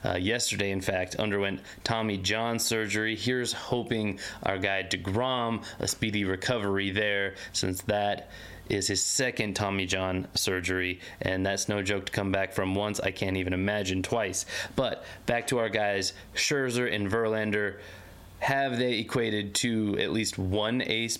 uh, yesterday in fact, underwent Tommy John surgery. Here's hoping our guy DeGrom a speedy recovery there since that is his second Tommy John surgery. And that's no joke to come back from once. I can't even imagine twice. But back to our guys, Scherzer and Verlander. Have they equated to at least one ace